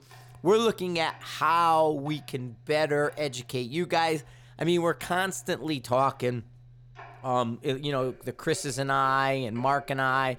We're looking at how we can better educate you guys. I mean, we're constantly talking. Um, you know, the Chris's and I, and Mark and I,